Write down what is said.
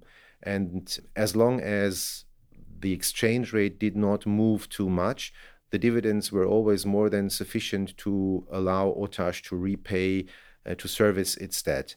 and as long as the exchange rate did not move too much the dividends were always more than sufficient to allow otash to repay uh, to service its debt